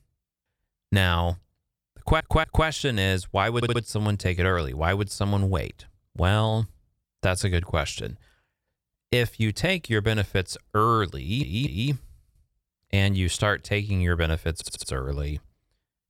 Now, the question is why would someone take it early? Why would someone wait? Well, that's a good question. If you take your benefits early and you start taking your benefits early,